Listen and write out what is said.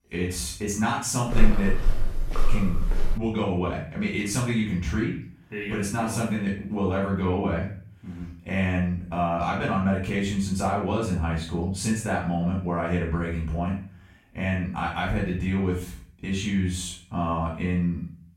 it's it's not something that can will go away i mean it's something you can treat yeah, but it's not something it. that will ever go away Mm-hmm. and uh, i've been on medication since i was in high school since that moment where i hit a breaking point and I, i've had to deal with issues uh, in,